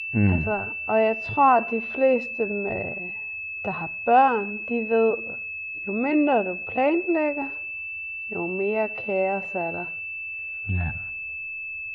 Mm. Altså, og jeg tror, at de fleste, med, der har børn, de ved, jo mindre du planlægger, jo mere kaos er der. Ja.